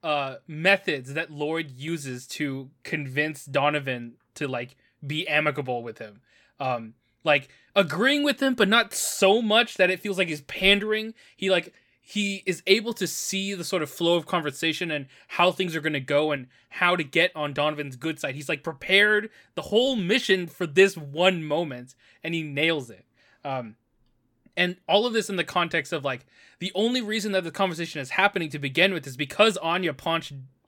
uh, methods that Lloyd uses to convince Donovan to like be amicable with him. Um, like agreeing with him, but not so much that it feels like he's pandering. he like, he is able to see the sort of flow of conversation and how things are gonna go and how to get on Donovan's good side. He's like prepared the whole mission for this one moment and he nails it. Um and all of this in the context of like the only reason that the conversation is happening to begin with is because Anya